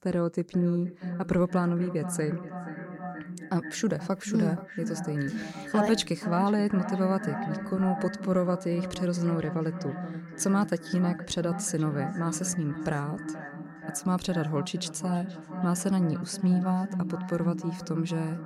a prvoplánové věci. A všude, fakt všude, hmm. je to stejný. Chlapečky Ale... chválit, motivovat je k výkonu, podporovat jejich přirozenou rivalitu. Co má tatínek předat synovi? Má se s ním prát? A co má předat holčičce? Má se na ní usmívat a podporovat ji v tom, že